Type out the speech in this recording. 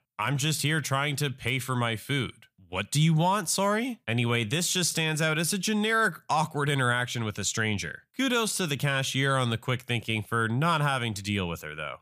I'm just here trying to pay for my food. What do you want, sorry? Anyway, this just stands out as a generic awkward interaction with a stranger. Kudos to the cashier on the quick thinking for not having to deal with her, though.